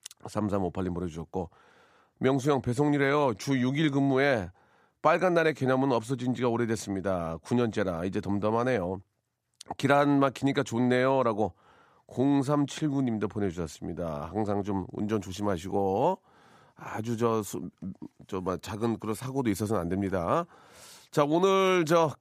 삼삼오팔님 보내주셨고. 명수 형 배송일에요. 주 6일 근무에 빨간 날의 개념은 없어진 지가 오래됐습니다. 9년째라 이제 덤덤하네요. 길안 막히니까 좋네요. 라고 0379님도 보내주셨습니다. 항상 좀 운전 조심하시고 아주 저, 저 작은 그런 사고도 있어서는 안 됩니다. 자 오늘 저